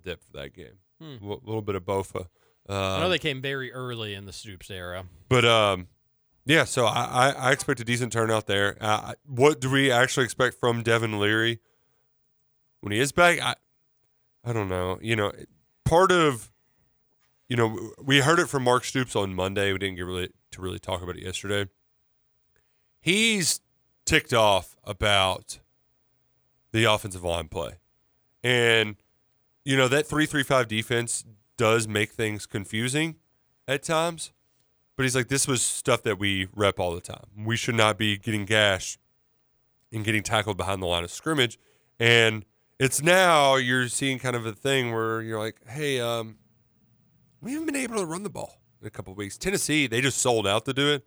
dip for that game. A hmm. L- little bit of Bofa. Um, I know they came very early in the Stoops era. But, um,. Yeah, so I, I expect a decent turnout there. Uh, what do we actually expect from Devin Leary when he is back? I, I don't know. You know, part of, you know, we heard it from Mark Stoops on Monday. We didn't get really to really talk about it yesterday. He's ticked off about the offensive line play. And, you know, that 3-3-5 defense does make things confusing at times but he's like this was stuff that we rep all the time we should not be getting gashed and getting tackled behind the line of scrimmage and it's now you're seeing kind of a thing where you're like hey um, we haven't been able to run the ball in a couple of weeks tennessee they just sold out to do it